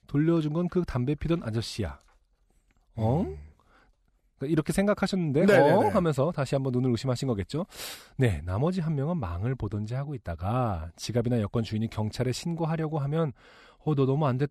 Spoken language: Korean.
돌려준 건그 담배 피던 아저씨야. 어? 음. 이렇게 생각하셨는데, 네네네. 어? 하면서 다시 한번 눈을 의심하신 거겠죠. 네. 나머지 한 명은 망을 보던지 하고 있다가 지갑이나 여권 주인이 경찰에 신고하려고 하면, 어너 너무